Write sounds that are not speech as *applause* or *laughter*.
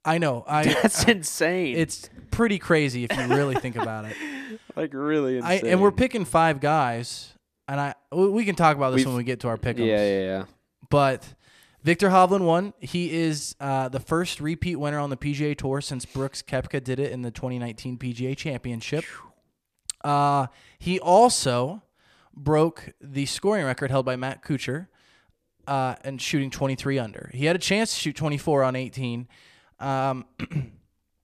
I know. I, That's insane. It's pretty crazy if you really think about it. *laughs* like really insane. I, and we're picking five guys, and I we can talk about this We've, when we get to our picks. Yeah, yeah, yeah. But Victor Hovland won. He is uh, the first repeat winner on the PGA Tour since Brooks Kepka did it in the 2019 PGA Championship. Uh, he also broke the scoring record held by Matt Kuchar and uh, shooting 23 under. He had a chance to shoot 24 on 18. Um,